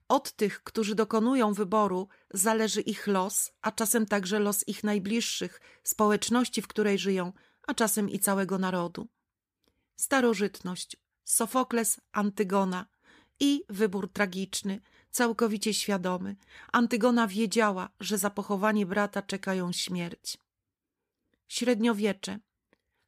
Od tych, którzy dokonują wyboru, zależy ich los, a czasem także los ich najbliższych, społeczności, w której żyją, a czasem i całego narodu. Starożytność, Sofokles, Antygona. I wybór tragiczny, całkowicie świadomy. Antygona wiedziała, że za pochowanie brata czekają śmierć. Średniowiecze,